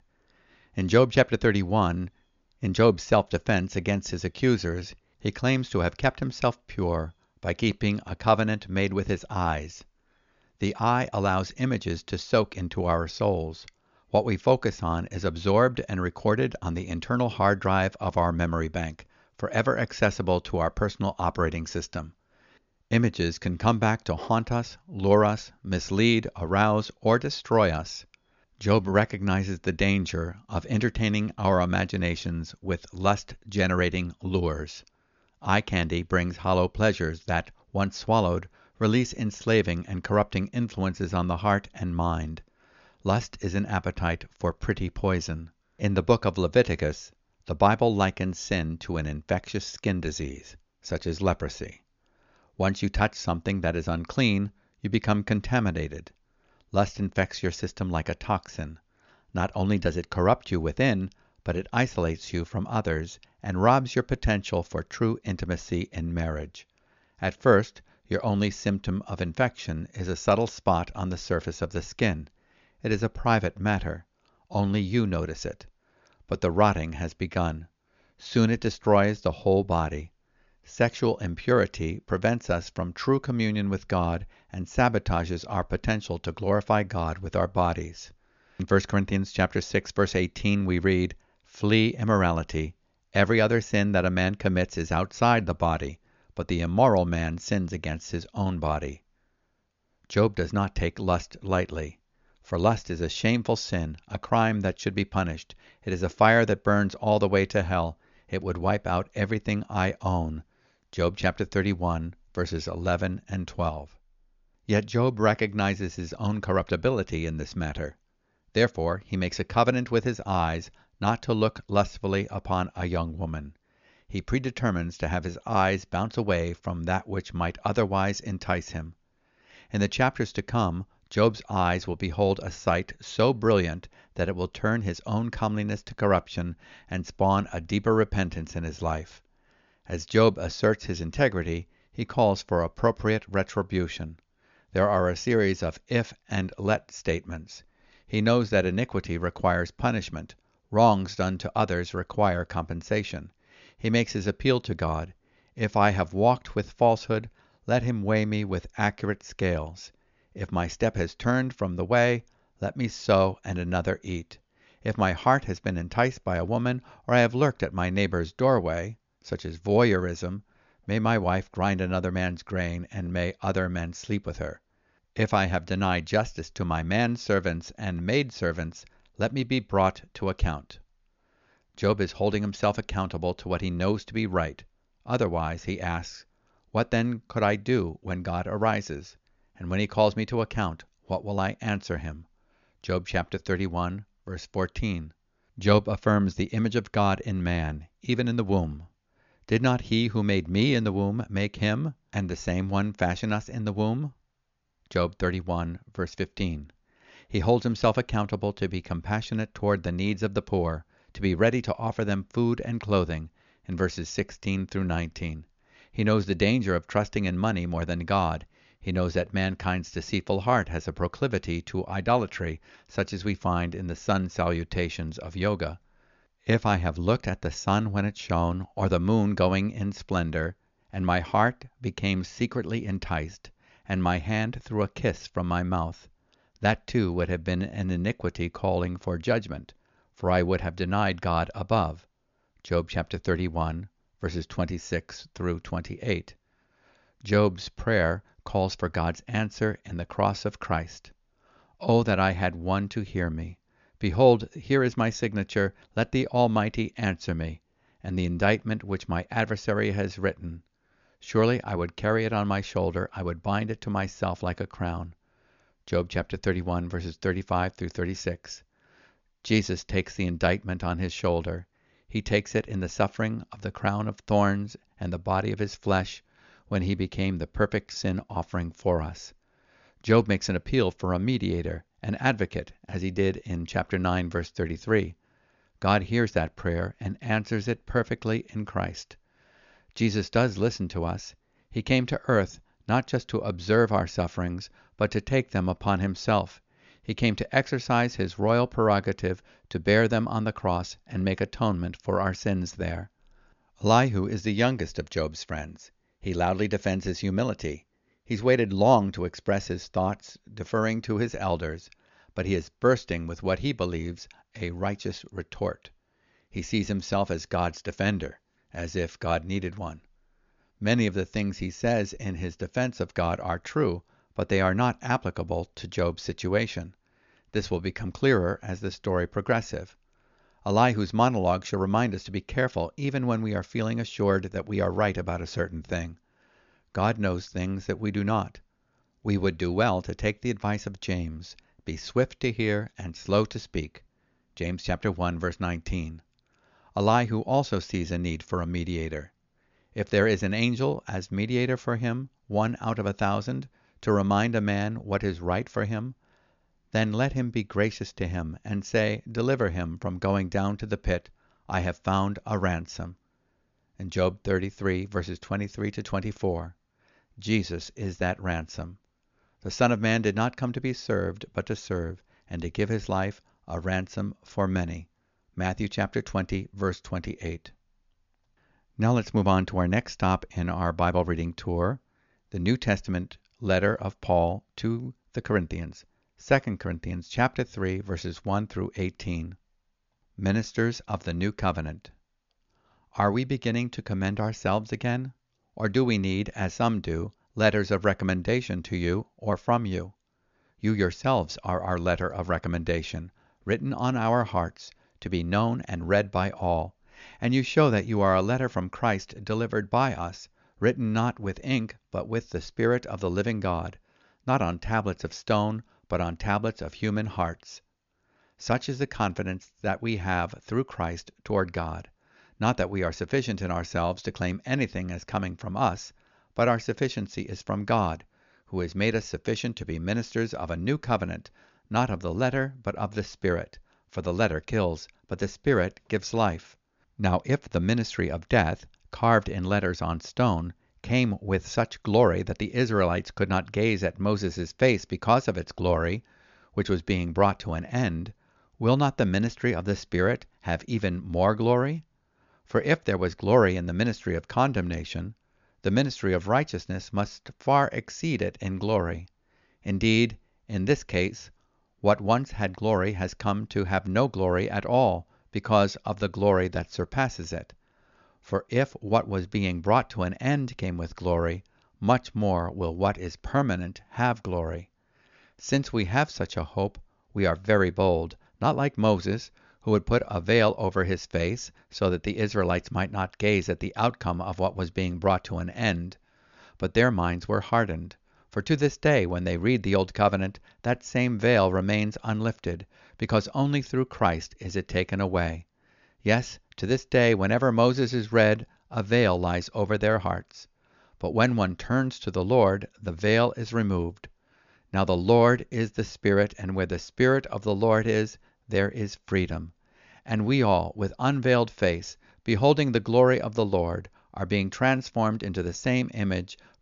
In Job chapter 31, in Job's self defense against his accusers, he claims to have kept himself pure by keeping a covenant made with his eyes. The eye allows images to soak into our souls. What we focus on is absorbed and recorded on the internal hard drive of our memory bank, forever accessible to our personal operating system. Images can come back to haunt us, lure us, mislead, arouse, or destroy us. Job recognizes the danger of entertaining our imaginations with lust generating lures. Eye candy brings hollow pleasures that, once swallowed, release enslaving and corrupting influences on the heart and mind. Lust is an appetite for pretty poison. In the book of Leviticus, the Bible likens sin to an infectious skin disease, such as leprosy. Once you touch something that is unclean, you become contaminated. Lust infects your system like a toxin. Not only does it corrupt you within, but it isolates you from others and robs your potential for true intimacy in marriage. At first, your only symptom of infection is a subtle spot on the surface of the skin it is a private matter only you notice it but the rotting has begun soon it destroys the whole body sexual impurity prevents us from true communion with god and sabotages our potential to glorify god with our bodies in 1 corinthians chapter 6 verse 18 we read flee immorality every other sin that a man commits is outside the body but the immoral man sins against his own body job does not take lust lightly for lust is a shameful sin, a crime that should be punished. It is a fire that burns all the way to hell. It would wipe out everything I own. Job chapter 31, verses 11 and 12. Yet Job recognizes his own corruptibility in this matter. Therefore, he makes a covenant with his eyes not to look lustfully upon a young woman. He predetermines to have his eyes bounce away from that which might otherwise entice him. In the chapters to come, Job's eyes will behold a sight so brilliant that it will turn his own comeliness to corruption and spawn a deeper repentance in his life. As Job asserts his integrity, he calls for appropriate retribution. There are a series of if and let statements. He knows that iniquity requires punishment, wrongs done to others require compensation. He makes his appeal to God: If I have walked with falsehood, let him weigh me with accurate scales. If my step has turned from the way, let me sow and another eat. If my heart has been enticed by a woman, or I have lurked at my neighbor's doorway, such as voyeurism, may my wife grind another man's grain, and may other men sleep with her. If I have denied justice to my manservants and maidservants, let me be brought to account. Job is holding himself accountable to what he knows to be right. Otherwise he asks, What then could I do when God arises? and when he calls me to account what will i answer him job chapter 31 verse 14 job affirms the image of god in man even in the womb did not he who made me in the womb make him and the same one fashion us in the womb job 31 verse 15 he holds himself accountable to be compassionate toward the needs of the poor to be ready to offer them food and clothing in verses 16 through 19 he knows the danger of trusting in money more than god he knows that mankind's deceitful heart has a proclivity to idolatry, such as we find in the sun salutations of yoga. If I have looked at the sun when it shone, or the moon going in splendor, and my heart became secretly enticed, and my hand threw a kiss from my mouth, that too would have been an iniquity calling for judgment, for I would have denied God above. Job chapter 31, verses 26 through 28. Job's prayer calls for God's answer in the cross of Christ. Oh that I had one to hear me. Behold, here is my signature, let the Almighty answer me, and the indictment which my adversary has written. Surely I would carry it on my shoulder, I would bind it to myself like a crown. Job chapter 31, verses 35 through 36. Jesus takes the indictment on his shoulder. He takes it in the suffering of the crown of thorns and the body of his flesh. When he became the perfect sin offering for us, Job makes an appeal for a mediator, an advocate, as he did in chapter 9, verse 33. God hears that prayer and answers it perfectly in Christ. Jesus does listen to us. He came to earth not just to observe our sufferings, but to take them upon himself. He came to exercise his royal prerogative to bear them on the cross and make atonement for our sins there. Elihu is the youngest of Job's friends. He loudly defends his humility. He's waited long to express his thoughts, deferring to his elders, but he is bursting with what he believes a righteous retort. He sees himself as God's defender, as if God needed one. Many of the things he says in his defense of God are true, but they are not applicable to Job's situation. This will become clearer as the story progresses. A lie whose monologue shall remind us to be careful, even when we are feeling assured that we are right about a certain thing. God knows things that we do not. We would do well to take the advice of James: be swift to hear and slow to speak. James, chapter one, verse nineteen. A lie who also sees a need for a mediator. If there is an angel as mediator for him, one out of a thousand, to remind a man what is right for him then let him be gracious to him and say deliver him from going down to the pit i have found a ransom and job 33 verses 23 to 24 jesus is that ransom the son of man did not come to be served but to serve and to give his life a ransom for many matthew chapter 20 verse 28 now let's move on to our next stop in our bible reading tour the new testament letter of paul to the corinthians Second Corinthians chapter three, verses one through eighteen, ministers of the new covenant, are we beginning to commend ourselves again, or do we need, as some do, letters of recommendation to you or from you? You yourselves are our letter of recommendation, written on our hearts to be known and read by all, and you show that you are a letter from Christ delivered by us, written not with ink but with the spirit of the living God, not on tablets of stone. But on tablets of human hearts. Such is the confidence that we have through Christ toward God. Not that we are sufficient in ourselves to claim anything as coming from us, but our sufficiency is from God, who has made us sufficient to be ministers of a new covenant, not of the letter, but of the Spirit, for the letter kills, but the Spirit gives life. Now, if the ministry of death, carved in letters on stone, Came with such glory that the Israelites could not gaze at Moses' face because of its glory, which was being brought to an end, will not the ministry of the Spirit have even more glory? For if there was glory in the ministry of condemnation, the ministry of righteousness must far exceed it in glory. Indeed, in this case, what once had glory has come to have no glory at all because of the glory that surpasses it for if what was being brought to an end came with glory much more will what is permanent have glory. since we have such a hope we are very bold not like moses who would put a veil over his face so that the israelites might not gaze at the outcome of what was being brought to an end but their minds were hardened for to this day when they read the old covenant that same veil remains unlifted because only through christ is it taken away. Yes, to this day, whenever Moses is read, a veil lies over their hearts. But when one turns to the Lord, the veil is removed. Now the Lord is the Spirit, and where the Spirit of the Lord is, there is freedom. And we all, with unveiled face, beholding the glory of the Lord, are being transformed into the same image